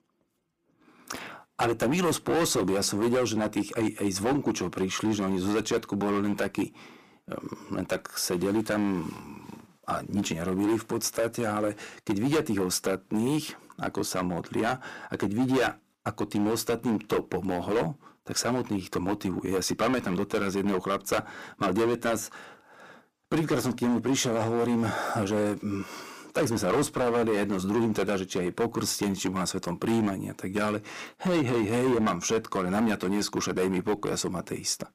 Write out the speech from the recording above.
Ale tá milo spôsob, ja som vedel, že na tých aj, aj zvonku, čo prišli, že oni zo začiatku boli len takí, len tak sedeli tam a nič nerobili v podstate, ale keď vidia tých ostatných, ako sa modlia a keď vidia, ako tým ostatným to pomohlo, tak samotných ich to motivuje. Ja si pamätám doteraz jedného chlapca, mal 19, prvýkrát som k nemu prišiel a hovorím, že tak sme sa rozprávali jedno s druhým, teda, že či aj pokrsteň, či bol na svetom príjmaní a tak ďalej. Hej, hej, hej, ja mám všetko, ale na mňa to neskúša, daj mi pokoj, ja som ateista.